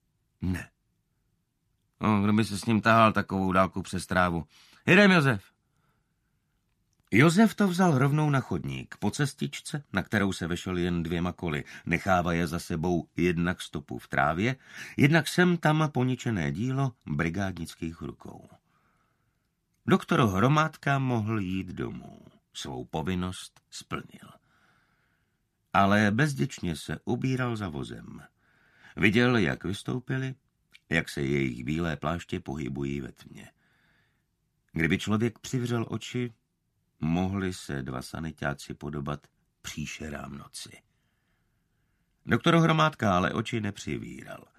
Ne. No, kdo by se s ním tahal takovou dálku přes trávu? Jdem, Jozef. Jozef to vzal rovnou na chodník. Po cestičce, na kterou se vešel jen dvěma koli, nechává je za sebou jednak stopu v trávě, jednak sem tam poničené dílo brigádnických rukou. Doktor Hromádka mohl jít domů. Svou povinnost splnil ale bezděčně se ubíral za vozem. Viděl, jak vystoupili, jak se jejich bílé pláště pohybují ve tmě. Kdyby člověk přivřel oči, mohli se dva sanitáci podobat příšerám noci. Doktor Hromádka ale oči nepřivíral.